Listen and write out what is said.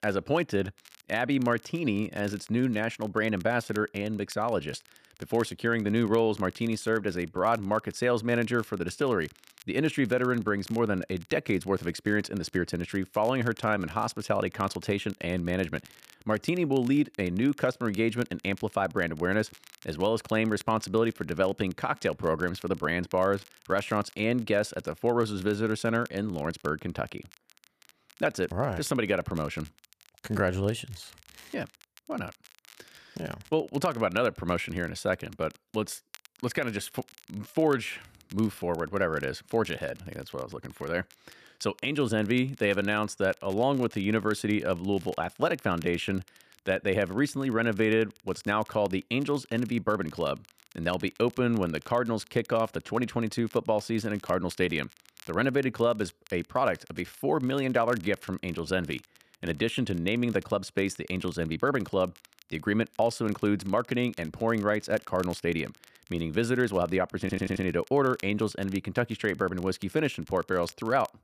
as appointed Abby Martini as its new national brand ambassador and mixologist. Before securing the new roles, Martini served as a broad market sales manager for the distillery. The industry veteran brings more than a decade's worth of experience in the spirits industry, following her time in hospitality consultation and management. Martini will lead a new customer engagement and amplify brand awareness, as well as claim responsibility for developing cocktail programs for the brand's bars, restaurants, and guests at the Four Roses Visitor Center in Lawrenceburg, Kentucky. That's it. All right? Just somebody got a promotion. Congratulations. Yeah. Why not? Yeah. Well, we'll talk about another promotion here in a second, but let's let's kind of just forge move forward, whatever it is. Forge ahead. I think that's what I was looking for there. So Angels Envy, they have announced that along with the University of Louisville Athletic Foundation, that they have recently renovated what's now called the Angels Envy Bourbon Club, and they'll be open when the Cardinals kick off the 2022 football season in Cardinal Stadium. The renovated club is a product of a four million dollar gift from Angels Envy. In addition to naming the club space the Angels Envy Bourbon Club, the agreement also includes marketing and pouring rights at Cardinal Stadium. Meaning visitors will have the opportunity to order Angels Envy Kentucky Straight Bourbon Whiskey finished in port barrels throughout